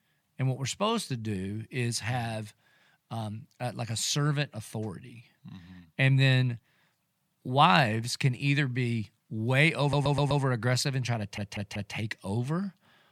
and what we're supposed to do is have um, like a servant authority, mm-hmm. and then wives can either be way over aggressive and try to take over